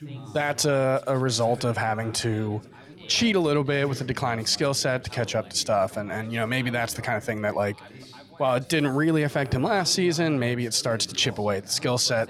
that's a, a result of having to cheat a little bit with a declining skill set to catch up to stuff. And, and, you know, maybe that's the kind of thing that, like, well, it didn't really affect him last season. Maybe it starts to chip away at the skill set.